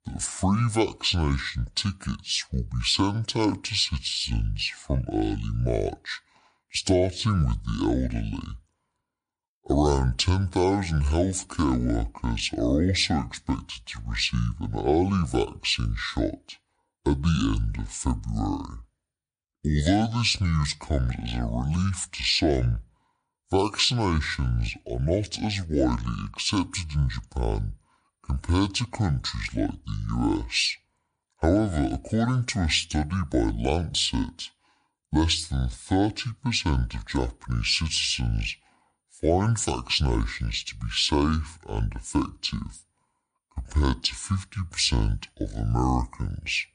That free vaccination tickets will be sent out to citizens from early March, starting with the elderly. Around 10,000 healthcare workers are also expected to receive an early vaccine shot at the end of February. Although this news comes as a relief to some, vaccinations are not as widely accepted in Japan compared to countries like the US. However, according to a study by Lancet, less than 30% of Japanese citizens find vaccinations to be safe and effective, compared to 50% of Americans.